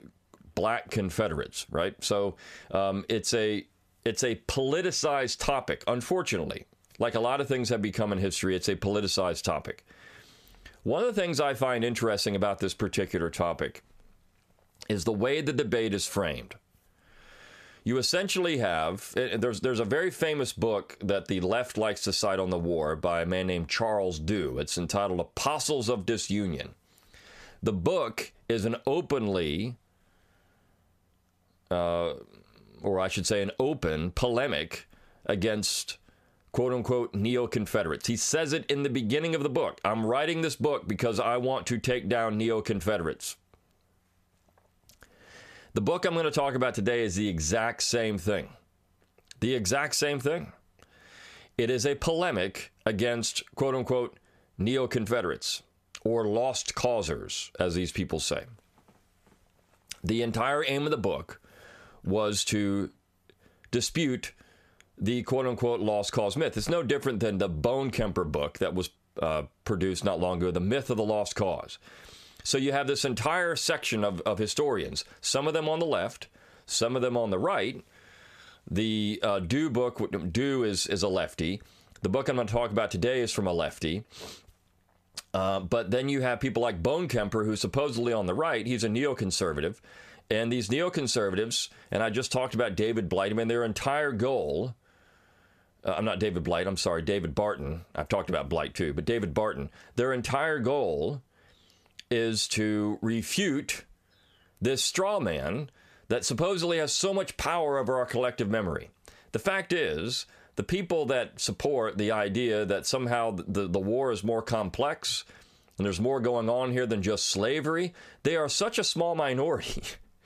black confederates right so um, it's a it's a politicized topic unfortunately like a lot of things have become in history it's a politicized topic one of the things i find interesting about this particular topic is the way the debate is framed you essentially have it, there's, there's a very famous book that the left likes to cite on the war by a man named charles dew it's entitled apostles of disunion the book is an openly uh, or, I should say, an open polemic against quote unquote neo confederates. He says it in the beginning of the book I'm writing this book because I want to take down neo confederates. The book I'm going to talk about today is the exact same thing, the exact same thing. It is a polemic against quote unquote neo confederates or lost causers, as these people say. The entire aim of the book was to dispute the quote-unquote lost cause myth. it's no different than the bone kemper book that was uh, produced not long ago, the myth of the lost cause. so you have this entire section of, of historians, some of them on the left, some of them on the right. the uh, do book, do is, is a lefty. the book i'm going to talk about today is from a lefty. Uh, but then you have people like bone kemper who's supposedly on the right. he's a neoconservative. and these neoconservatives, and I just talked about David Blight. I mean, their entire goal, uh, I'm not David Blight, I'm sorry, David Barton. I've talked about Blight too, but David Barton, their entire goal is to refute this straw man that supposedly has so much power over our collective memory. The fact is, the people that support the idea that somehow the, the war is more complex and there's more going on here than just slavery, they are such a small minority